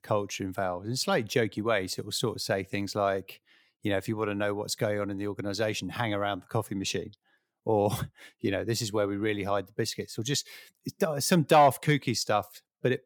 culture involved in a slightly jokey way so it will sort of say things like you know if you want to know what's going on in the organization hang around the coffee machine or you know this is where we really hide the biscuits or just it's some daft kooky stuff but it